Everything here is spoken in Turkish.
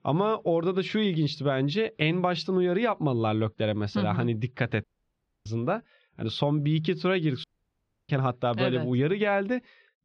Ama orada da şu ilginçti bence en baştan uyarı yapmalılar löklere mesela hı hı. hani dikkat et tarzında. Hani son bir iki tura girdik, son girerken hatta böyle evet. bir uyarı geldi.